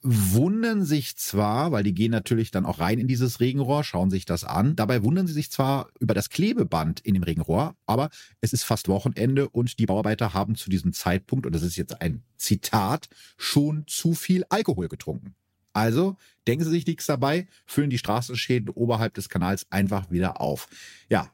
wundern sich zwar, weil die gehen natürlich dann auch rein in dieses Regenrohr, schauen sich das an. Dabei wundern sie sich zwar über das Klebeband in dem Regenrohr, aber es ist fast Wochenende und die Bauarbeiter haben zu diesem Zeitpunkt, und das ist jetzt ein Zitat, schon zu viel Alkohol getrunken. Also. Denken Sie sich nichts dabei, füllen die Straßenschäden oberhalb des Kanals einfach wieder auf. Ja,